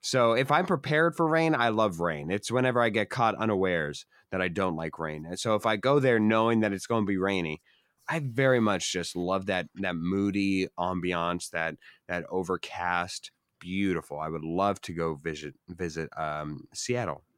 So if I'm prepared for rain, I love rain. It's whenever I get caught unawares that I don't like rain. And So if I go there knowing that it's going to be rainy. I very much just love that that moody ambiance that that overcast beautiful. I would love to go visit visit um, Seattle.